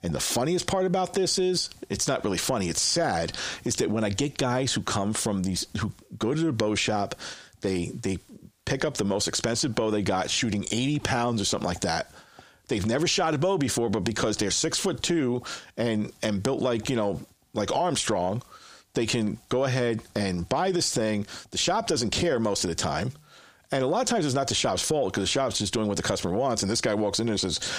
and the funniest part about this is It's not really funny. It's sad. Is that when I get guys who come from these, who go to their bow shop, they they pick up the most expensive bow they got, shooting eighty pounds or something like that. They've never shot a bow before, but because they're six foot two and and built like you know like Armstrong, they can go ahead and buy this thing. The shop doesn't care most of the time, and a lot of times it's not the shop's fault because the shop's just doing what the customer wants. And this guy walks in and says,